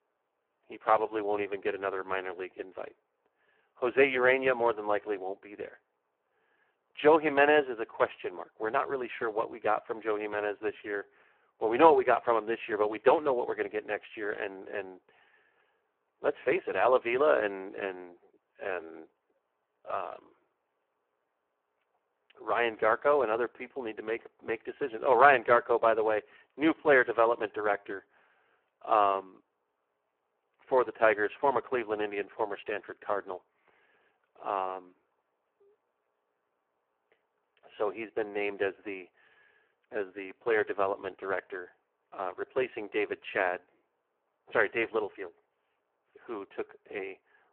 He probably won't even get another minor league invite. Jose Urania more than likely won't be there. Joe Jimenez is a question mark. We're not really sure what we got from Joe Jimenez this year. Well, we know what we got from him this year, but we don't know what we're going to get next year. And and let's face it, Alavila and and and um, Ryan Garko and other people need to make make decisions. Oh, Ryan Garko, by the way, new player development director um, for the Tigers, former Cleveland Indian, former Stanford Cardinal. Um. So he's been named as the as the player development director, uh, replacing David Chad. Sorry, Dave Littlefield, who took a